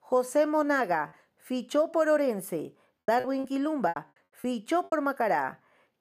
José Monaga fichó por Orense. Darwin Quilumba fichó por Macará.